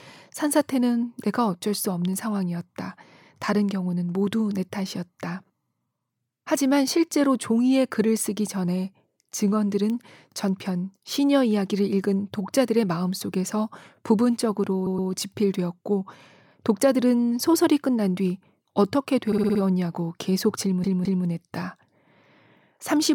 산사태는 내가 어쩔 수 없는 상황이었다. 다른 경우는 모두 내 탓이었다. 하지만 실제로 종이에 글을 쓰기 전에, 증언들은 전편 시녀 이야기를 읽은 독자들의 마음속에서 부분적으로 집필되었고, 독자들은 소설이 끝난 뒤 어떻게 되었냐고 계속 질문했다.